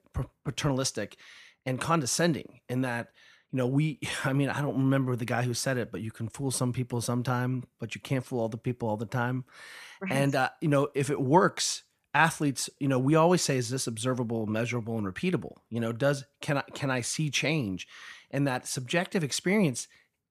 paternalistic, and condescending in that you know we i mean i don't remember the guy who said it but you can fool some people sometime but you can't fool all the people all the time right. and uh, you know if it works athletes you know we always say is this observable measurable and repeatable you know does can I can I see change and that subjective experience